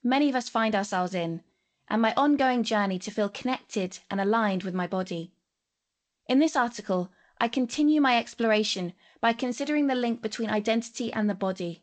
Many of us find ourselves in, and my ongoing journey to feel connected and aligned with my body. In this article, I continue my exploration by considering the link between identity and the body.